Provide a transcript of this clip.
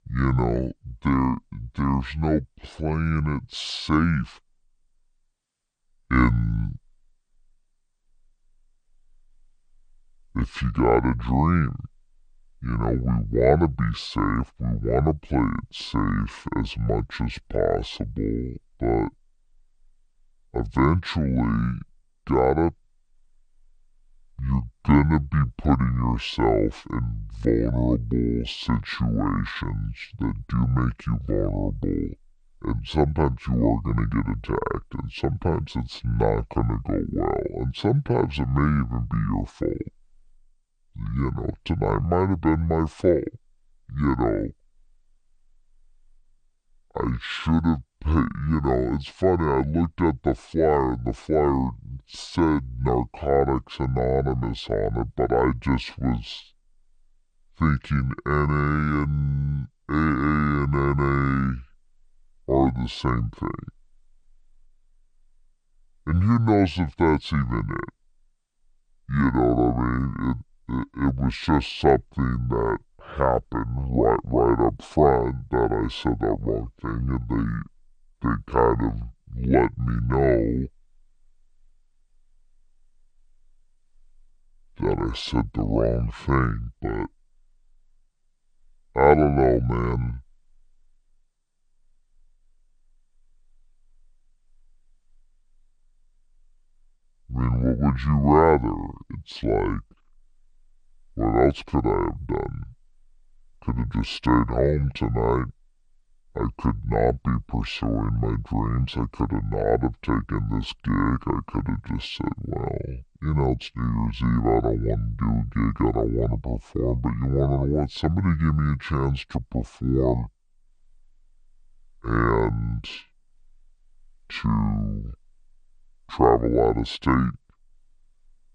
You know, there there's no playing it safe in if you got a dream. You know, we want to be safe. We want to play it safe as much as possible. But eventually, gotta—you're gonna be putting yourself in vulnerable situations that do make you vulnerable. And sometimes you are gonna get attacked. And sometimes it's not gonna go well. And sometimes it may even be your fault. You know, tonight might have been my fault. You know, I should have paid. You know, it's funny. I looked at the flyer, and the flyer said Narcotics Anonymous on it, but I just was thinking NA and AA and NA are the same thing. And who knows if that's even it. You know what I mean? It, it it was just something that happened right right up front that I said that wrong thing and they they kind of let me know that I said the wrong thing, but I don't know, man. I mean, what would you rather? It's like, what else could I have done? Could have just stayed home tonight i could not be pursuing my dreams i could have not have taken this gig i could have just said well you know it's new year's eve i don't want to do a gig i don't want to perform but you want to know what somebody give me a chance to perform and to travel out of state